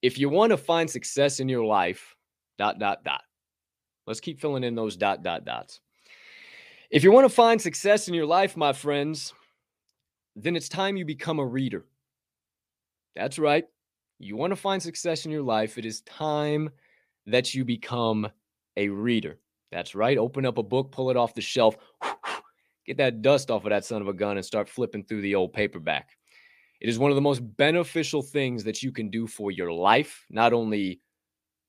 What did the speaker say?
If you want to find success in your life, dot dot dot. Let's keep filling in those dot dot dots. If you want to find success in your life, my friends, then it's time you become a reader. That's right. You want to find success in your life. It is time that you become a reader. That's right. Open up a book, pull it off the shelf. Get that dust off of that son of a gun and start flipping through the old paperback. It is one of the most beneficial things that you can do for your life, not only